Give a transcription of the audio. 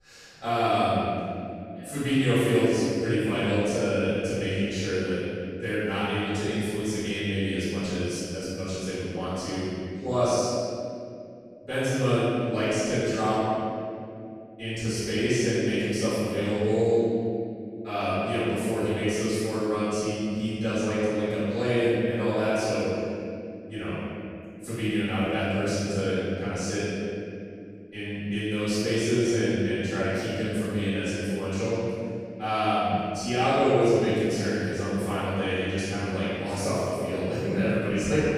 um, yeah. Fabinho feels pretty vital to to making sure that they're not able to influence the game maybe as much as as much as they would want to plus benzema likes to drop into space and make himself available uh you know before he makes those forward runs he he does like to link up play and and all that so you know fabinho not a bad person to kind of sit in in those spaces and and try to keep him from being as influential um, Tiago was a big concern because on the final day he just kind of like walks off the field and everybody's like, What